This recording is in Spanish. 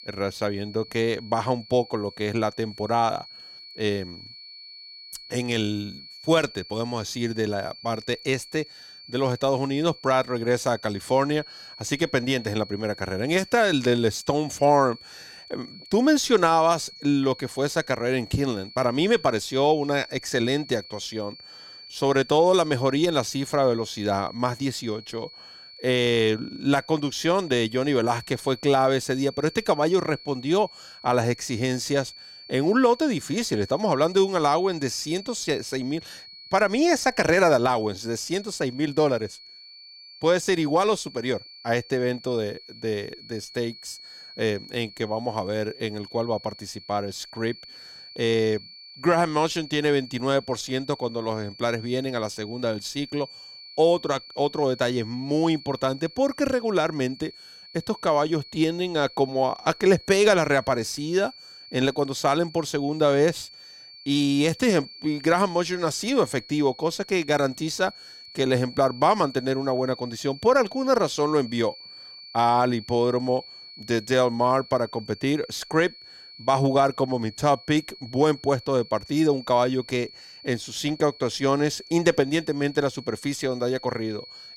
sabiendo que baja un poco lo que es la temporada. Eh, en el fuerte, podemos decir, de la parte este de los Estados Unidos. Pratt regresa a California. Así que pendientes en la primera carrera. En esta, el del Stone Farm, tú mencionabas lo que fue esa carrera en Kinland. Para mí me pareció una excelente actuación. Sobre todo la mejoría en la cifra de velocidad, más 18. Eh, la conducción de Johnny Velasquez fue clave ese día. Pero este caballo respondió a las exigencias. En un lote difícil, estamos hablando de un allowance de 106 mil. Para mí, esa carrera de allowance de 106 mil dólares puede ser igual o superior a este evento de, de, de Stakes eh, en que vamos a ver en el cual va a participar el Script. Eh, Grand Motion tiene 29% cuando los ejemplares vienen a la segunda del ciclo. Otro, otro detalle muy importante porque regularmente estos caballos tienden a como a, a que les pega la reaparecida. En le, cuando salen por segunda vez y este ejempl- y Graham Motion ha sido efectivo, cosa que garantiza que el ejemplar va a mantener una buena condición. Por alguna razón lo envió al hipódromo de Del Mar para competir. Script va a jugar como mi top pick, buen puesto de partido, un caballo que en sus cinco actuaciones, independientemente de la superficie donde haya corrido,